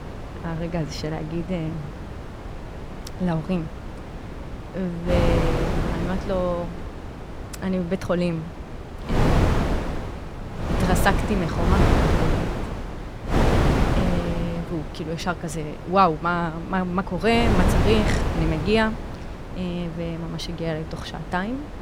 הרגע הזה של להגיד להורים. ו... ואני אומרת לו, אני בבית חולים, אה, התרסקתי מחומה בפעילות. אה, והוא כאילו ישר כזה, וואו, מה, מה, מה קורה, מה צריך, אני מגיע, אה, וממש הגיע אליי תוך שעתיים,